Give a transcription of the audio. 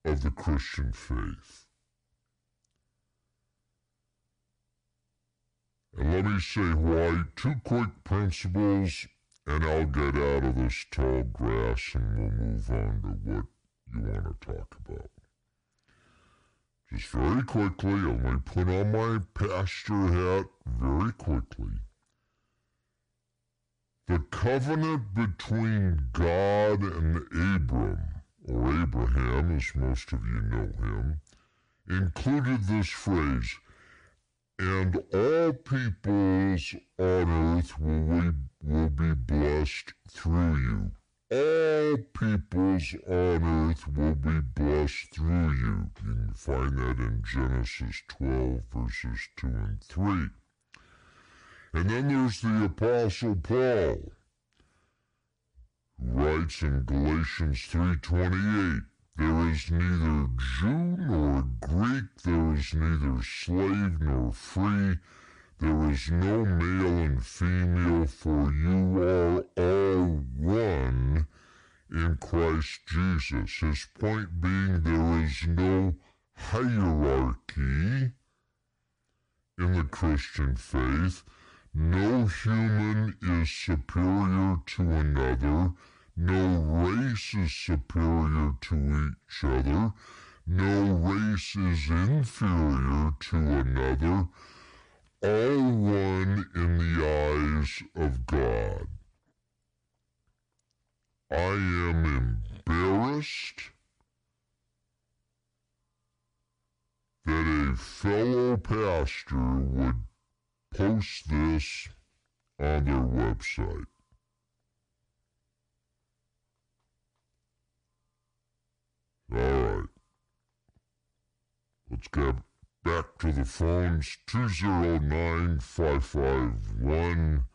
of the Christian faith. And let me say why. Two quick principles, and I'll get out of this tall grass and we'll move on to what you want to talk about. Just very quickly, let me put on my pastor hat very quickly. The covenant between God and Abram, or Abraham, as most of you know him, included this phrase, and all peoples on earth will be blessed through you. All peoples on earth will be blessed through you. You can find that in Genesis 12, verses 2 and 3. And then there's the apostle Paul who writes in Galatians 3:28 There is neither Jew nor Greek there is neither slave nor free there is no male and female for you are all one in Christ Jesus His point being there is no hierarchy in the Christian faith no human is superior to another no race is superior to each other no race is inferior to another all one in the eyes of God. I am embarrassed that a fellow pastor would post this on their website. All right. Let's get back to the phones.